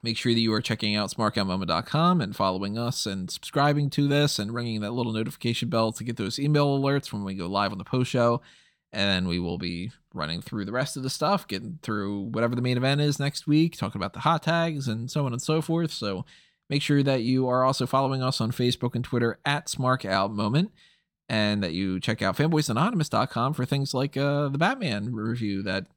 Make sure that you are checking out smartoutmomente.com and following us and subscribing to this and ringing that little notification bell to get those email alerts when we go live on the post show. And we will be running through the rest of the stuff, getting through whatever the main event is next week, talking about the hot tags and so on and so forth. So make sure that you are also following us on Facebook and Twitter at moment and that you check out fanboysanonymous.com for things like uh, the Batman review that